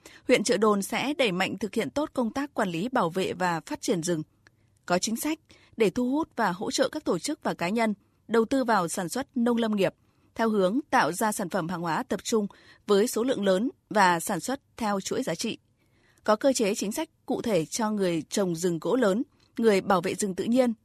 Huyện Trợ Đồn sẽ đẩy mạnh thực hiện tốt công tác quản lý bảo vệ và phát triển rừng. Có chính sách để thu hút và hỗ trợ các tổ chức và cá nhân đầu tư vào sản xuất nông lâm nghiệp theo hướng tạo ra sản phẩm hàng hóa tập trung với số lượng lớn và sản xuất theo chuỗi giá trị. Có cơ chế chính sách cụ thể cho người trồng rừng gỗ lớn người bảo vệ rừng tự nhiên,